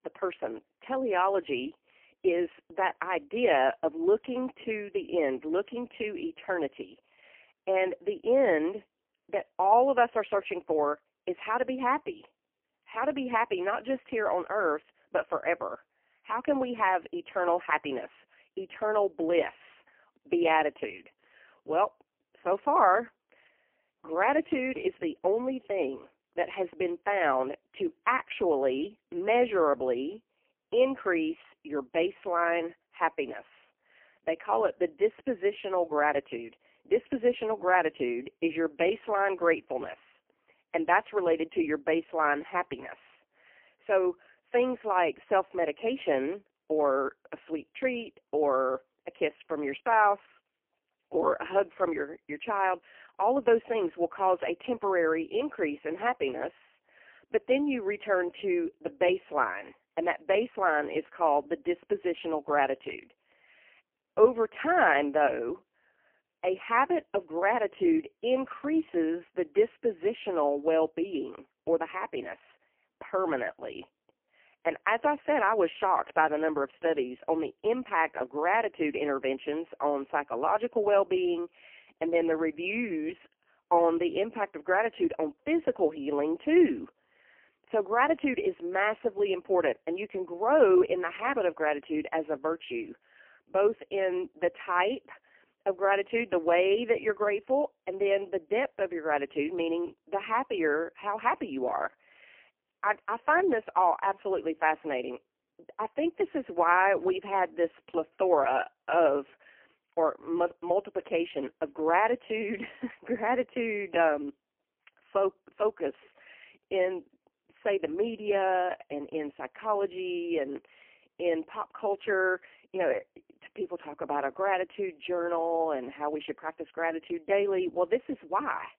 the person teleology is that idea of looking to the end looking to eternity and the end that all of us are searching for is how to be happy. How to be happy not just here on earth, but forever. How can we have eternal happiness, eternal bliss, beatitude? Well, so far, gratitude is the only thing that has been found to actually, measurably increase your baseline happiness. They call it the dispositional gratitude. Dispositional gratitude is your baseline gratefulness, and that's related to your baseline happiness. So, things like self medication, or a sweet treat, or a kiss from your spouse, or a hug from your, your child, all of those things will cause a temporary increase in happiness, but then you return to the baseline, and that baseline is called the dispositional gratitude. Over time, though, a habit of gratitude increases the dispositional well being or the happiness permanently. And as I said, I was shocked by the number of studies on the impact of gratitude interventions on psychological well being and then the reviews on the impact of gratitude on physical healing, too so gratitude is massively important and you can grow in the habit of gratitude as a virtue both in the type of gratitude the way that you're grateful and then the depth of your gratitude meaning the happier how happy you are i, I find this all absolutely fascinating i think this is why we've had this plethora of or mu- multiplication of gratitude gratitude um, fo- focus in Say the media and in psychology and in pop culture, you know, people talk about a gratitude journal and how we should practice gratitude daily. Well, this is why,